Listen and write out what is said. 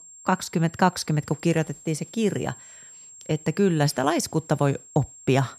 2020, kun kirjoitettiin se kirja, että kyllä sitä laiskutta voi oppia –